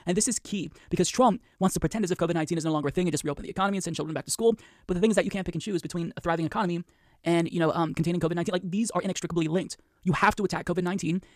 and this is key because Trump wants to pretend as if COVID nineteen is no longer a thing and just reopen the economy and send children back to school. But the thing is that you can't pick and choose between a thriving economy and you know um, containing COVID nineteen. Like these are inextricably linked. You have to attack COVID 19